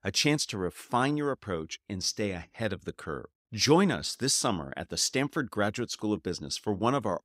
a chance to refine your approach and stay ahead of the curve. Join us this summer at the Stanford Graduate School of Business for one of our